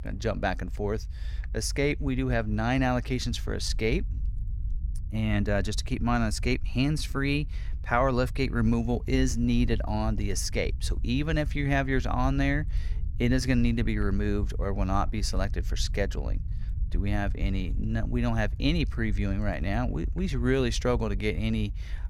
gonna jump back and forth. Escape, we do have nine allocations for escape. And uh, just to keep in mind on escape, hands free power lift gate removal is needed on the escape. So even if you have yours on there, it is going to need to be removed or will not be selected for scheduling. Do we have any? No, we don't have any previewing right now. We, we really struggle to get any